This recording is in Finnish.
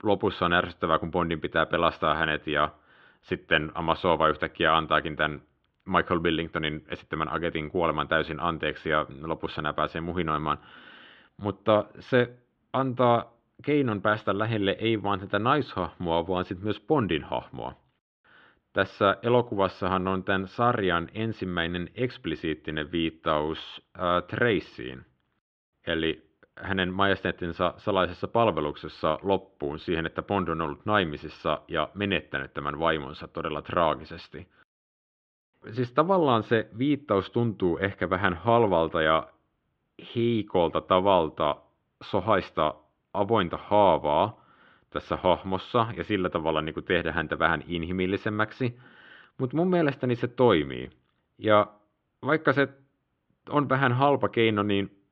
lopussa on ärsyttävää, kun Bondin pitää pelastaa hänet ja sitten Amasova yhtäkkiä antaakin tämän Michael Billingtonin esittämän agetin kuoleman täysin anteeksi ja lopussa nämä pääsee muhinoimaan. Mutta se antaa keinon päästä lähelle ei vain tätä naishahmoa, vaan sitten myös Bondin hahmoa. Tässä elokuvassahan on tämän sarjan ensimmäinen eksplisiittinen viittaus uh, Tracyin. Eli hänen majesteettinsa salaisessa palveluksessa loppuun siihen, että Bond on ollut naimisissa ja menettänyt tämän vaimonsa todella traagisesti. Siis tavallaan se viittaus tuntuu ehkä vähän halvalta ja heikolta tavalta sohaista avointa haavaa tässä hahmossa ja sillä tavalla niin kuin tehdä häntä vähän inhimillisemmäksi, mutta mun mielestä mielestäni niin se toimii. Ja vaikka se on vähän halpa keino, niin